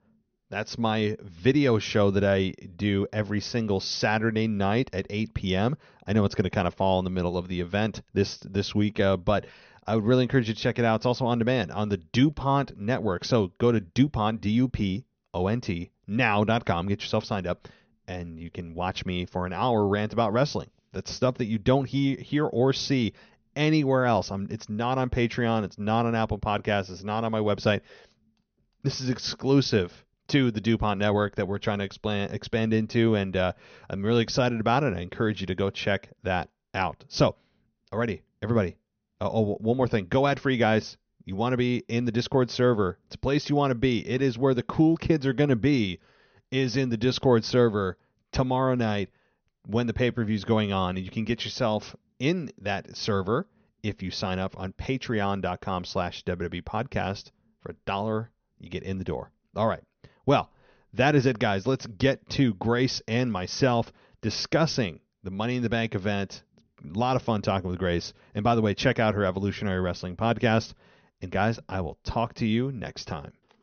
That's my video show that I do every single Saturday night at 8 p.m. I know it's going to kind of fall in the middle of the event this this week, uh, but I would really encourage you to check it out. It's also on demand on the DuPont Network. So go to DuPont, D U P O N T, now.com, get yourself signed up, and you can watch me for an hour rant about wrestling. That's stuff that you don't he- hear or see. Anywhere else? I'm. It's not on Patreon. It's not on Apple Podcasts. It's not on my website. This is exclusive to the Dupont Network that we're trying to explain, expand into, and uh, I'm really excited about it. I encourage you to go check that out. So, already, everybody. Oh, oh one more thing. Go ad free, guys. You want to be in the Discord server? It's a place you want to be. It is where the cool kids are going to be. Is in the Discord server tomorrow night when the pay per view is going on, and you can get yourself. In that server, if you sign up on patreon.com/slash podcast for a dollar, you get in the door. All right. Well, that is it, guys. Let's get to Grace and myself discussing the Money in the Bank event. A lot of fun talking with Grace. And by the way, check out her evolutionary wrestling podcast. And, guys, I will talk to you next time